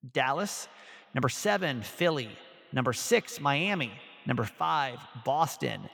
Dallas. Number seven, Philly. Number six, Miami. Number five, Boston.